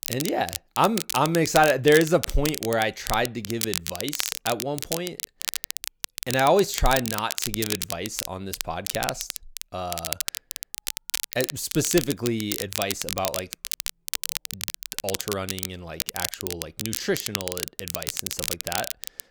and yeah, I'm I'm excited. There is a point where I tried to give advice at one point and i always try not to give advice on this podcast uh, specifically advice about like ultra running and like actual like nutritional advice and stuff like that